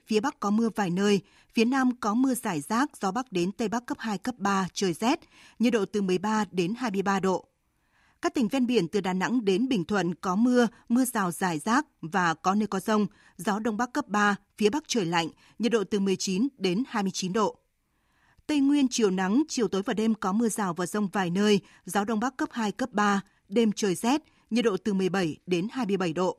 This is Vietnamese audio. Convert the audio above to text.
phía Bắc có mưa vài nơi, phía Nam có mưa rải rác, gió Bắc đến Tây Bắc cấp 2, cấp 3, trời rét, nhiệt độ từ 13 đến 23 độ. Các tỉnh ven biển từ Đà Nẵng đến Bình Thuận có mưa, mưa rào rải rác và có nơi có rông, gió Đông Bắc cấp 3, phía Bắc trời lạnh, nhiệt độ từ 19 đến 29 độ. Tây Nguyên chiều nắng, chiều tối và đêm có mưa rào và rông vài nơi, gió Đông Bắc cấp 2, cấp 3, đêm trời rét, nhiệt độ từ 17 đến 27 độ.